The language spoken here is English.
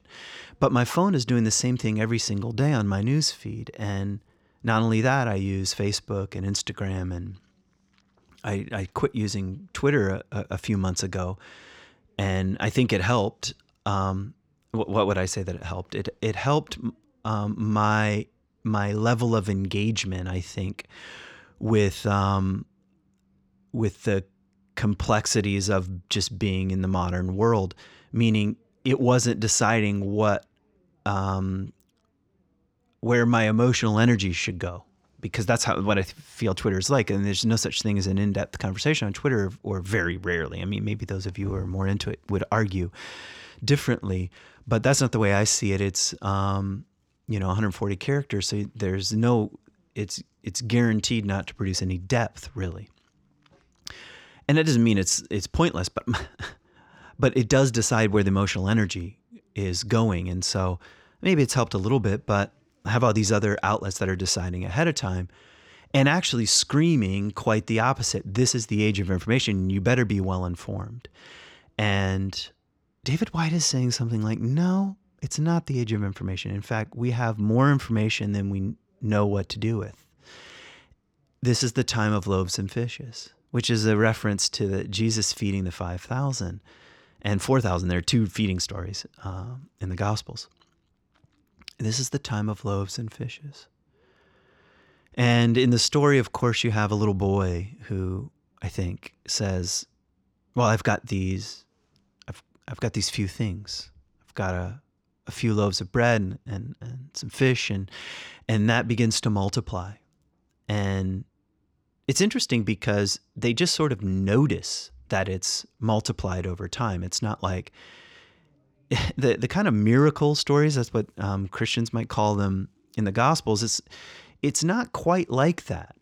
But my phone is doing the same thing every single day on my news and. Not only that, I use Facebook and Instagram, and I, I quit using Twitter a, a few months ago, and I think it helped. Um, wh- what would I say that it helped? It it helped um, my my level of engagement. I think with um, with the complexities of just being in the modern world, meaning it wasn't deciding what. Um, where my emotional energy should go, because that's how what I th- feel Twitter is like, and there's no such thing as an in-depth conversation on Twitter, or very rarely. I mean, maybe those of you who are more into it would argue differently, but that's not the way I see it. It's um, you know 140 characters, so there's no it's it's guaranteed not to produce any depth really, and that doesn't mean it's it's pointless, but but it does decide where the emotional energy is going, and so maybe it's helped a little bit, but have all these other outlets that are deciding ahead of time and actually screaming quite the opposite this is the age of information you better be well informed and david white is saying something like no it's not the age of information in fact we have more information than we know what to do with this is the time of loaves and fishes which is a reference to the jesus feeding the 5,000. and five thousand and four thousand there are two feeding stories uh, in the gospels this is the time of loaves and fishes. And in the story, of course you have a little boy who I think says, well I've got these've I've got these few things I've got a a few loaves of bread and, and and some fish and and that begins to multiply and it's interesting because they just sort of notice that it's multiplied over time. It's not like, the, the kind of miracle stories that's what um, christians might call them in the gospels it's, it's not quite like that